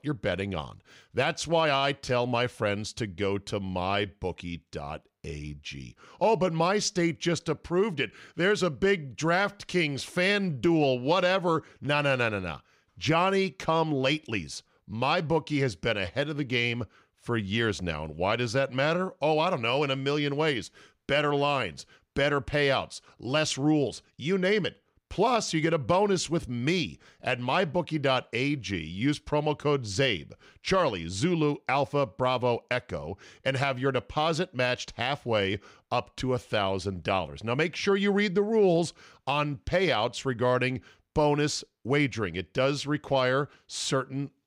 you're betting on. That's why I tell my friends to go to mybookie.ag. Oh, but my state just approved it. There's a big DraftKings fan duel, whatever. No, no, no, no, no. Johnny, come, latelys. My bookie has been ahead of the game for years now. And why does that matter? Oh, I don't know. In a million ways. Better lines, better payouts, less rules, you name it. Plus, you get a bonus with me at mybookie.ag. Use promo code ZABE, Charlie, Zulu, Alpha, Bravo, Echo, and have your deposit matched halfway up to $1,000. Now, make sure you read the rules on payouts regarding bonus. Wagering. It does require certain